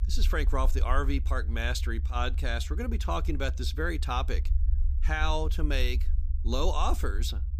This is Frank Roth, the RV Park Mastery Podcast. We're going to be talking about this very topic how to make low offers